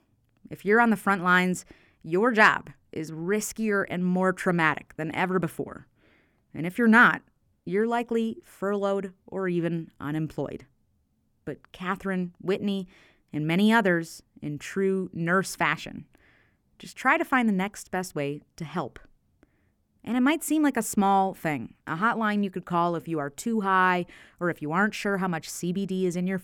If you're on the front lines, your job is riskier and more traumatic than ever before. And if you're not, you're likely furloughed or even unemployed. But Catherine, Whitney, and many others, in true nurse fashion, just try to find the next best way to help. And it might seem like a small thing a hotline you could call if you are too high or if you aren't sure how much CBD is in your